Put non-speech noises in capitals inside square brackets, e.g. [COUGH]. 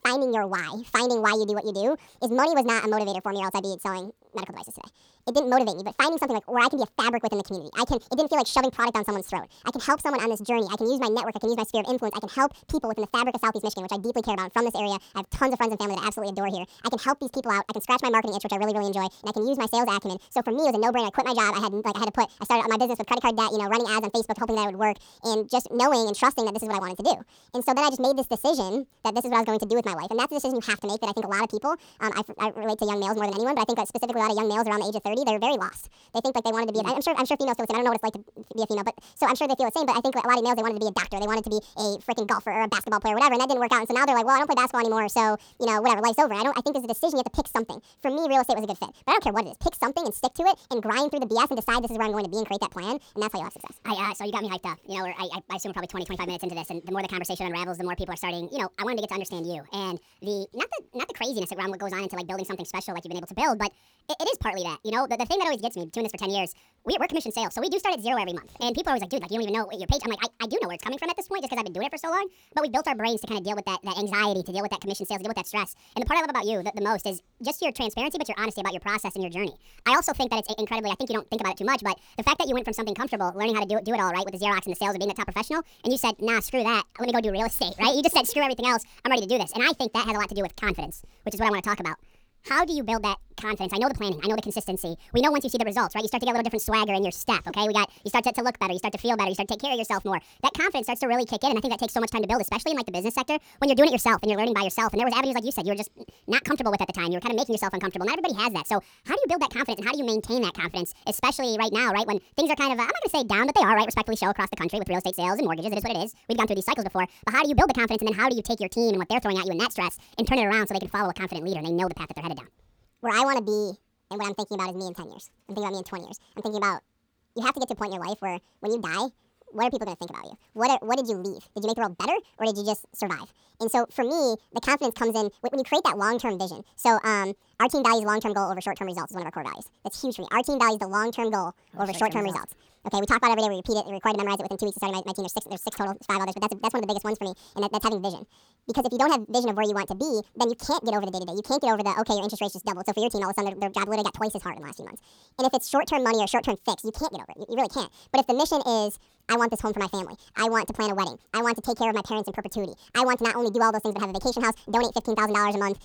finding your why, finding why you do what you do is money was not a motivator for me, or else I'd be selling medical devices today it didn't motivate me, but finding something like where I can be a fabric within the community. I can, it didn't feel like shoving product on someone's throat. I can help someone on this journey. I can use my network. I can use my sphere of influence. I can help people within the fabric of Southeast Michigan, which I deeply care about. i from this area. I have tons of friends and family that I absolutely adore here. I can help these people out. I can scratch my marketing itch, which I really, really enjoy. And I can use my sales acumen. So for me, it was a no brainer. I quit my job. I had like, I had to put, I started my business with credit card debt, you know, running ads on Facebook, hoping that it would work, and just knowing and trusting that this is what I wanted to do, and so then I just made this decision that this is what I was going to do with my life, and that's a decision you have to make. That I think a lot of people, um, I I relate to young males more than anyone, but I think specifically a lot of young males around the age of thirty, they're very lost they think like they wanted to be a, i'm sure i'm sure females feel the same i don't know what it's like to be a female but so i'm sure they feel the same but i think like, a lot of males they wanted to be a doctor they wanted to be a freaking golfer or a basketball player or whatever and that didn't work out and so now they're like well i don't play basketball anymore so you know, whatever, life's over. And I don't, I think there's a decision you have to pick something. For me, real estate was a good fit, but I don't care what it is. Pick something and stick to it and grind through the BS and decide this is where I'm going to be and create that plan. And that's how you'll have success. I, uh, so you got me hyped up, you know, or I, I, I assume we're probably 20, 25 minutes into this. And the more the conversation unravels, the more people are starting, you know, I want them to get to understand you. And, the not the not the craziness around what goes on into like building something special like you've been able to build, but it, it is partly that you know the, the thing that always gets me doing this for ten years. We're, we're commission sales, so we do start at zero every month, and people are always like, "Dude, like you don't even know your page." I'm like, I I do know where it's coming from at this point, just because I've been doing it for so long. But we've built our brains to kind of deal with that that anxiety, to deal with that commission sales, to deal with that stress. And the part I love about you the the most is. Just your transparency, but your honesty about your process and your journey. I also think that it's incredibly. I think you don't think about it too much, but the fact that you went from something comfortable, learning how to do do it all right with the Xerox and the sales and being that top professional, and you said, "Nah, screw that. Let me go do real estate." Right? [LAUGHS] you just said, "Screw everything else. I'm ready to do this." And I think that has a lot to do with confidence, which is what I want to talk about. How do you build that? confidence i know the planning i know the consistency we know once you see the results right you start to get a little different swagger in your step okay we got you start to, to look better you start to feel better you start to take care of yourself more that confidence starts to really kick in and i think that takes so much time to build especially in like the business sector when you're doing it yourself and you're learning by yourself and there was avenues like you said you were just not comfortable with at the time you were kind of making yourself uncomfortable not everybody has that so how do you build that confidence and how do you maintain that confidence especially right now right when things are kind of uh, I'm not going to say down but they are right respectfully show across the country with real estate sales and mortgages it is what it is we've gone through these cycles before but how do you build the confidence and then how do you take your team and what they're throwing at you in that stress and turn it around so they can follow a confident leader and they know the path that they're headed down Where I want to be and what I'm thinking about is me in 10 years i'm thinking about me in 20 years i'm thinking about you have to get to a point in your life where when you die what are people going to think about you what, are, what did you leave did you make the world better or did you just survive and so for me the confidence comes in when, when you create that long-term vision so um, our team values long-term goal over short-term results is one of our core values that's huge for me our team values the long-term goal over, over short-term term results, results. Okay, we talk about it every day, we repeat it, we're required to memorize it within two weeks of starting my, my team. There's six there's six total, there's five others, but that's a, that's one of the biggest ones for me. And that that's having vision. Because if you don't have vision of where you want to be, then you can't get over the day-to-day. You can't get over the okay, your interest rates just doubled. So for your team, all of a sudden their, their job literally got twice as hard in the last few months. And if it's short-term money or short-term fix, you can't get over it. you, you really can't. But if the mission is I want this home for my family. I want to plan a wedding. I want to take care of my parents in perpetuity. I want to not only do all those things but have a vacation house, donate $15,000 a month,